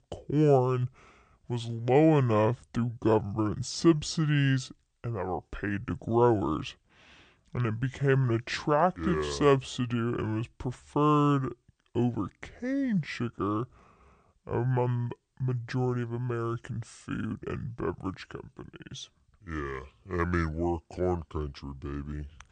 corn was low enough through government subsidies and that were paid to growers and it became an attractive yeah. substitute and was preferred over cane sugar of majority of American food and beverage companies. Yeah, I mean we're a corn country, baby.